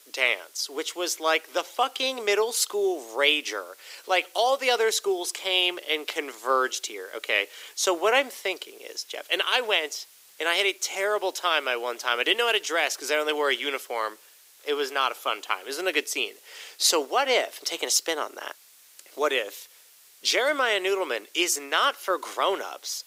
dance, which was like the fucking middle school rager. Like all the other schools came and converged here. Okay. So what I'm thinking is, Jeff, and I went and I had a terrible time at one time. I didn't know how to dress because I only wore a uniform. It was not a fun time. It wasn't a good scene. So what if I'm taking a spin on that? What if? Jeremiah Noodleman is not for grown-ups.